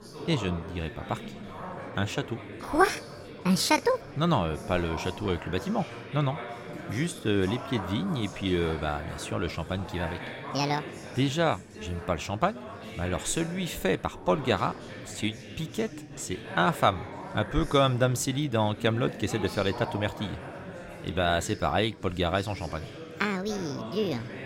et je ne dirai pas par qui, un château. Quoi Un château Non, non, euh, pas le château avec le bâtiment. Non, non. Juste euh, les pieds de vigne et puis euh, bah, bien sûr le champagne qui va avec. Et alors Déjà, j'aime pas le champagne, mais alors celui fait par Paul Gara, c'est une piquette, c'est infâme. Un peu comme Dame Silly dans Camelot qui essaie de faire les tâtes aux mertilles. Et eh bah ben, c'est pareil que Paul Gara et son champagne. Ah oui, dur.